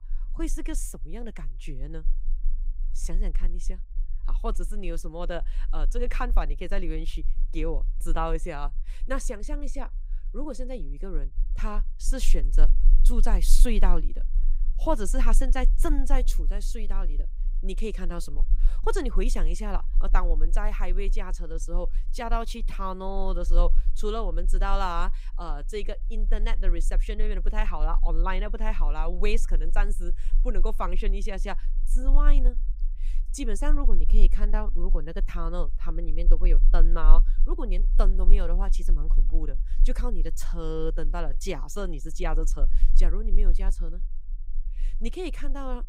，会是个什么样的感觉呢？想想看一下啊，或者是你有什么的呃这个看法，你可以在留言区给我知道一下啊。那想象一下，如果现在有一个人，他是选择住在隧道里的，或者是他现在正在处在隧道里的。你可以看到什么？或者你回想一下了，呃，当我们在 Highway 驾车的时候，驾到去 Tunnel 的时候，除了我们知道啦，呃，这个 Internet 的 Reception 那边不太好啦 o n l i n e 那不太好啦 w s t e 可能暂时不能够 function 一下下之外呢，基本上如果你可以看到，如果那个 Tunnel 他们里面都会有灯嘛哦，如果连灯都没有的话，其实蛮恐怖的，就靠你的车灯到了。假设你是驾着车，假如你没有驾车呢？你可以看到啊